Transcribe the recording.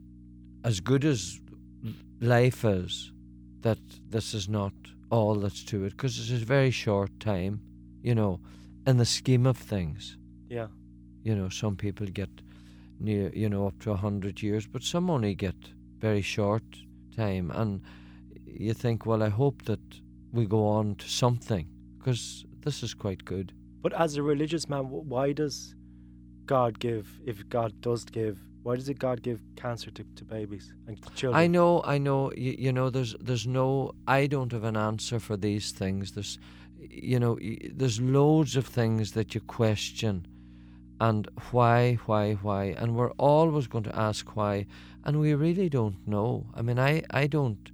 as good as life is, that this is not all that's to it because it's a very short time, you know, in the scheme of things. Yeah. You know, some people get near, you know, up to 100 years, but some only get very short time. And you think, well, I hope that we go on to something because this is quite good. But as a religious man, why does God give, if God does give? Why does it God give cancer to, to babies and children? I know, I know. You, you know, there's there's no, I don't have an answer for these things. There's, you know, there's loads of things that you question and why, why, why. And we're always going to ask why. And we really don't know. I mean, I, I don't